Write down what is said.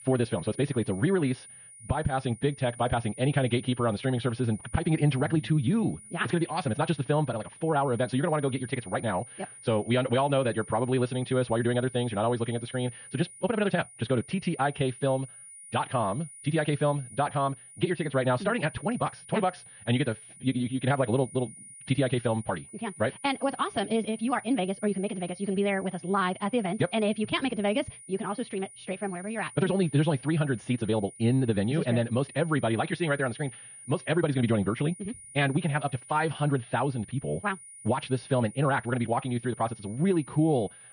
for this film. So, it's basically it's a re-release bypassing big tech, bypassing any kind of gatekeeper on the streaming services and piping it in directly to you. Yeah. It's going to be awesome. It's not just the film, but a, like a 4-hour event. So, you're going to want to go get your tickets right now. Yep. So we un- we all know that you're probably listening to us while you're doing other things, you're not always looking at the screen. So just open up another tab. Just go to TTIKfilm.com, TTIKfilm.com. Get your tickets right now starting at 20 bucks. 20 yeah. bucks and you get the f- you, you you can have like a little little TTIK film party. You can right, and what's awesome is if you are in Vegas or you can make it to Vegas, you can be there with us live at the event. Yep, and if you can't make it to Vegas, you can also stream it straight from wherever you're at. But maybe. there's only there's only 300 seats available in the venue, this is true. and then most everybody, like you're seeing right there on the screen, most everybody's going to be joining virtually, mm-hmm. and we can have up to 500,000 people. Wow watch this film and interact we're going to be walking you through the process it's a really cool